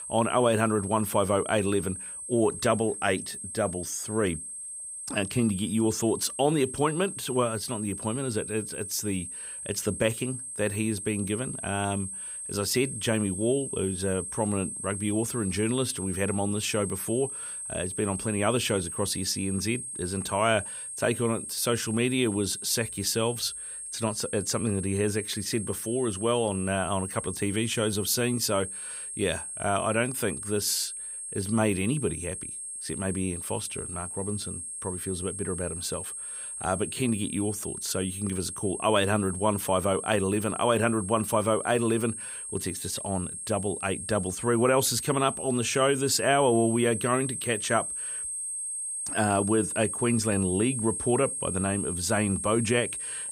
on 0800 150 811 or 8833. Uh, keen to get your thoughts on the appointment. Well, it's not the appointment, is it? It's, it's, the, it's the backing that he has been given. Um, as I said, Jamie Wall, who's a prominent rugby author and journalist, and we've had him on this show before. Uh, he's been on plenty of other shows across the SCNZ. His entire take on it, social media was sack yourselves. It's, not, it's something that he has actually said before as well on, uh, on a couple of TV shows I've seen. So, yeah, uh, I don't think this has made anybody happy. Except maybe Ian Foster and Mark Robinson probably feels a bit better about himself. Uh, but keen to get your thoughts. So you can give us a call 0800 150 811. 0800 150 811. Or we'll text us on 8833. What else is coming up on the show this hour? Well, we are going to catch up uh, with a Queensland League reporter by the name of Zane Bojack.